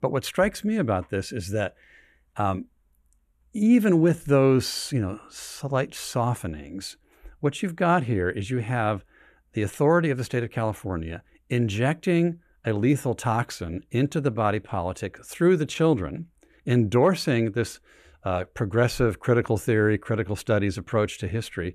But what strikes me about this is that. Um, even with those you know, slight softenings, what you've got here is you have the authority of the state of California injecting a lethal toxin into the body politic through the children, endorsing this uh, progressive critical theory, critical studies approach to history.